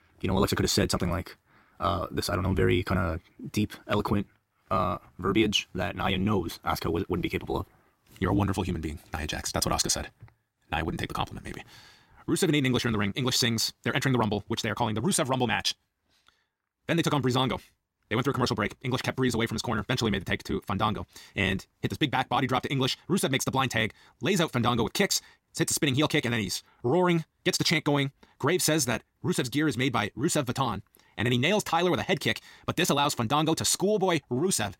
You know, Alexa could have said something like uh, this, I don't know, very kind of deep, eloquent uh, verbiage that Nia knows Asuka wouldn't be capable of. You're a wonderful human being, Nia Jax. That's what Oscar said. Nia wouldn't take the compliment. Maybe. Rusev and Aiden English are in the ring. English sings. They're entering the Rumble, which they are calling the Rusev Rumble match. Then they took on Brizongo. They went through a commercial break. English kept Breeze away from his corner. Eventually made the tag to Fandango, and hit this big back body drop to English. Rusev makes the blind tag, lays out Fandango with kicks. Hits a spinning heel kick, and then he's. Roaring, gets the chant going. Graves says that Rusev's gear is made by Rusev Vatan, and then he nails Tyler with a head kick, but this allows Fandango to schoolboy Rusev